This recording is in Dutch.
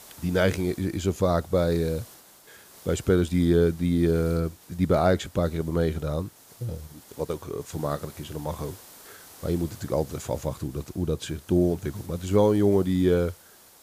Die neiging is, is er vaak bij, uh, bij spelers... Die, die, uh, die bij Ajax een paar keer hebben meegedaan. Uh, wat ook vermakelijk is. En dat mag ook. Maar je moet natuurlijk altijd even afwachten... hoe dat, hoe dat zich doorontwikkelt. Maar het is wel een jongen die... Uh,